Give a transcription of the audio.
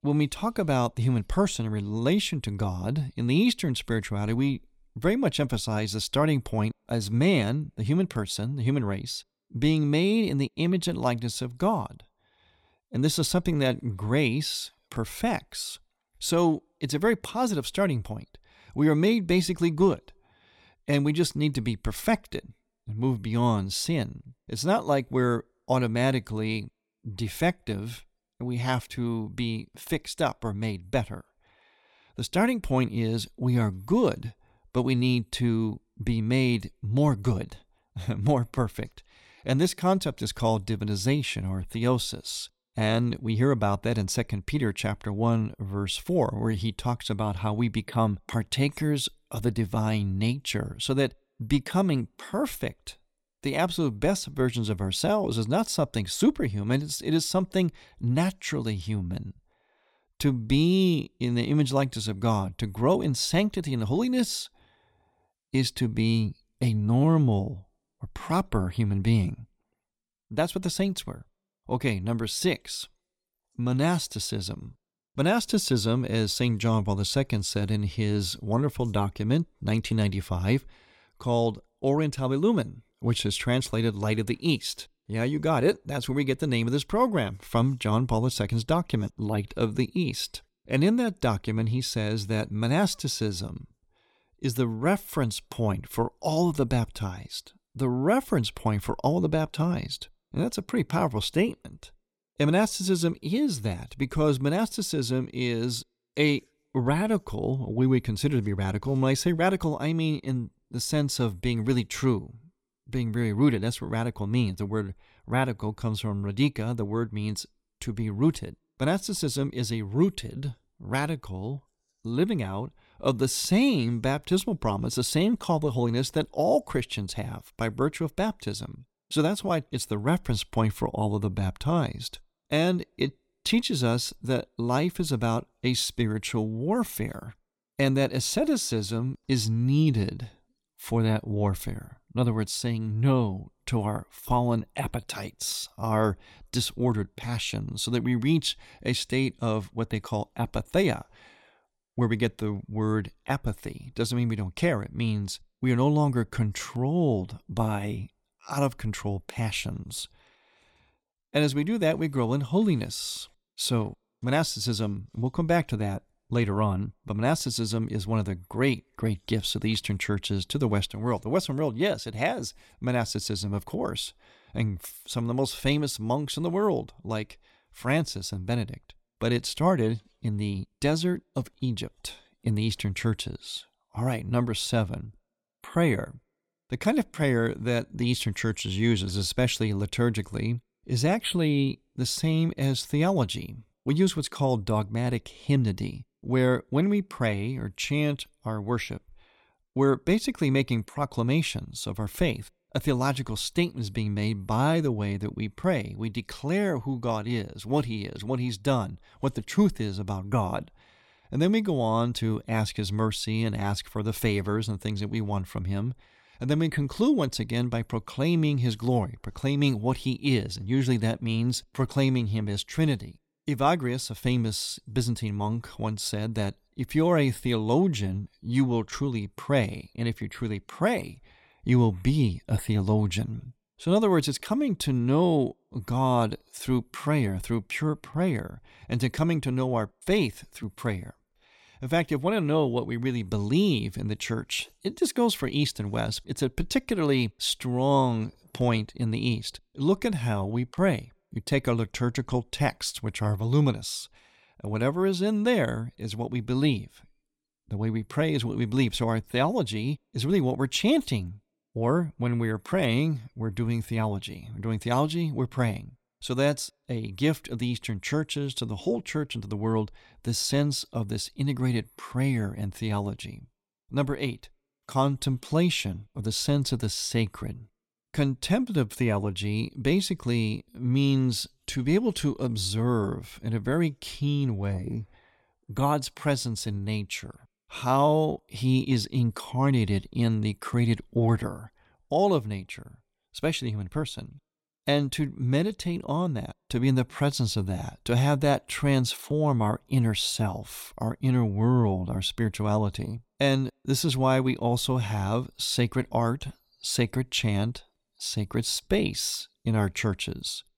when we talk about the human person in relation to God, in the Eastern spirituality, we very much emphasize the starting point as man, the human person, the human race, being made in the image and likeness of God. And this is something that grace perfects. So it's a very positive starting point. We are made basically good and we just need to be perfected and move beyond sin. It's not like we're automatically defective and we have to be fixed up or made better. The starting point is we are good, but we need to be made more good, more perfect. And this concept is called divinization or theosis. And we hear about that in 2 Peter chapter 1, verse 4, where he talks about how we become partakers of the divine nature, so that becoming perfect, the absolute best versions of ourselves, is not something superhuman. It is something naturally human. To be in the image likeness of God, to grow in sanctity and holiness, is to be a normal or proper human being. That's what the saints were okay number six monasticism monasticism as st john paul ii said in his wonderful document 1995 called oriental Lumen, which is translated light of the east yeah you got it that's where we get the name of this program from john paul ii's document light of the east and in that document he says that monasticism is the reference point for all of the baptized the reference point for all of the baptized and that's a pretty powerful statement. And monasticism is that, because monasticism is a radical, we would consider it to be radical. When I say radical, I mean in the sense of being really true, being very rooted. That's what radical means. The word radical comes from radica. The word means to be rooted. Monasticism is a rooted, radical, living out of the same baptismal promise, the same call to holiness that all Christians have by virtue of baptism. So that's why it's the reference point for all of the baptized and it teaches us that life is about a spiritual warfare and that asceticism is needed for that warfare in other words saying no to our fallen appetites our disordered passions so that we reach a state of what they call apatheia where we get the word apathy doesn't mean we don't care it means we are no longer controlled by out of control passions. And as we do that, we grow in holiness. So, monasticism, we'll come back to that later on, but monasticism is one of the great, great gifts of the Eastern churches to the Western world. The Western world, yes, it has monasticism, of course, and f- some of the most famous monks in the world, like Francis and Benedict. But it started in the desert of Egypt in the Eastern churches. All right, number seven, prayer. The kind of prayer that the Eastern churches uses especially liturgically is actually the same as theology. We use what's called dogmatic hymnody where when we pray or chant our worship we're basically making proclamations of our faith. A theological statement is being made by the way that we pray. We declare who God is, what he is, what he's done, what the truth is about God. And then we go on to ask his mercy and ask for the favors and things that we want from him. And then we conclude once again by proclaiming his glory, proclaiming what he is. And usually that means proclaiming him as Trinity. Evagrius, a famous Byzantine monk, once said that if you're a theologian, you will truly pray. And if you truly pray, you will be a theologian. So in other words, it's coming to know God through prayer, through pure prayer, and to coming to know our faith through prayer. In fact, if we want to know what we really believe in the church, it just goes for East and West. It's a particularly strong point in the East. Look at how we pray. You take our liturgical texts, which are voluminous, and whatever is in there is what we believe. The way we pray is what we believe. So our theology is really what we're chanting, or when we are praying, we're doing theology. We're doing theology. We're praying. So that's a gift of the Eastern churches to the whole church and to the world, the sense of this integrated prayer and theology. Number eight, contemplation of the sense of the sacred. Contemplative theology basically means to be able to observe in a very keen way God's presence in nature, how he is incarnated in the created order, all of nature, especially the human person and to meditate on that to be in the presence of that to have that transform our inner self our inner world our spirituality and this is why we also have sacred art sacred chant sacred space in our churches